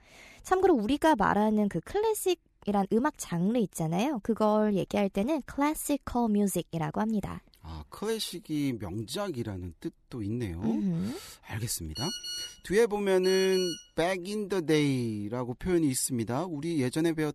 참고로 우리가 말하는 그 클래식 이란 음악 장르 있잖아요. 그걸 얘기할 때는 classical music이라고 합니다. 아, 클래식이 명작이라는 뜻도 있네요. Uh-huh. 알겠습니다. 뒤에 보면은 back in the day라고 표현이 있습니다. 우리 예전에